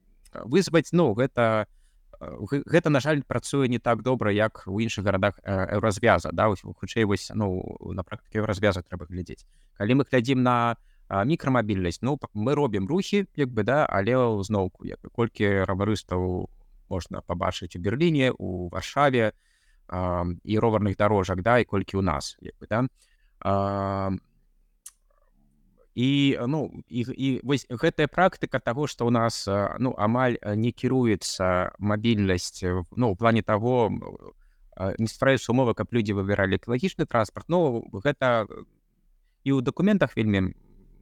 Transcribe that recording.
вызвать Ну гэта гэта на жаль працуе не так добра як у іншых гарадах э, э, развяза да? хутчэй вось Ну на практике э, развяза трэба глядзець калі мы глядзім на мікрамабільнасць Ну мы робім рухі як бы да але зноўку колькі рабарыстаў можна пабачыць у Берліне у варшаве ам, і роварных дарожак Да і колькі у нас Ну І, ну і, і вось гэтая практыка таго што у нас ну амаль не кіруецца мабільнасць Ну ў плане того не страю суммовы каб людзі выбіралі экалагічны транспарт но гэта і ў документах вельмі